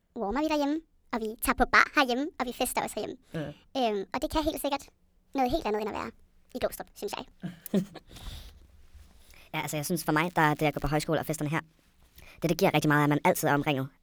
warmer vi derhjemme, og vi tager på bar herhjemme, og vi fester også herhjemme. Mm. Øhm, og det kan helt sikkert noget helt andet end at være i Glostrup, synes jeg. ja, altså jeg synes for mig, der er det at gå på højskole og festerne her, det det giver rigtig meget, er, at man altid er omringet